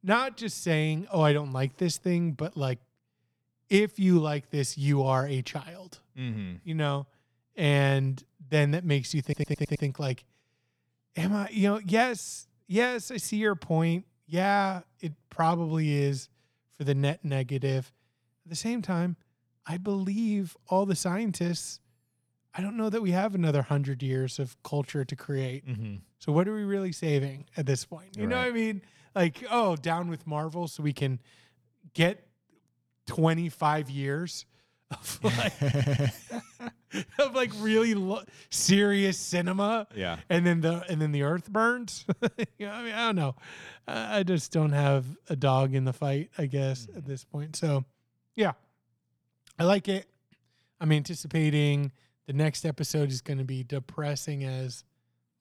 not just saying oh i don't like this thing but like if you like this you are a child mm-hmm. you know and then that makes you think, like, am I, you know, yes, yes, I see your point. Yeah, it probably is for the net negative. But at the same time, I believe all the scientists. I don't know that we have another 100 years of culture to create. Mm-hmm. So, what are we really saving at this point? You You're know right. what I mean? Like, oh, down with Marvel so we can get 25 years. Of like, yeah. of, like, really lo- serious cinema, yeah, and then the, and then the earth burns. you know, I mean, I don't know, uh, I just don't have a dog in the fight, I guess, mm-hmm. at this point. So, yeah, I like it. I'm anticipating the next episode is going to be depressing as